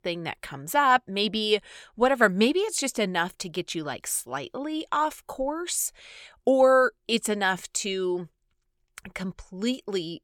that comes up. Maybe whatever. Maybe it's just enough to get you like slightly off course, or it's enough to completely